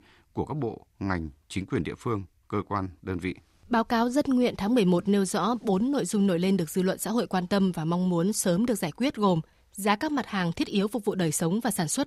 của các bộ, ngành, chính quyền địa phương, cơ quan, đơn vị. Báo cáo dân nguyện tháng 11 nêu rõ 4 nội dung nổi lên được dư luận xã hội quan tâm và mong muốn sớm được giải quyết gồm giá các mặt hàng thiết yếu phục vụ đời sống và sản